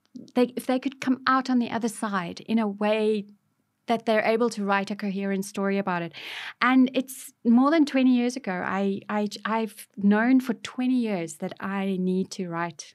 they if they could come out on the other side in a way that they're able to write a coherent story about it and it's more than 20 years ago i, I i've known for 20 years that i need to write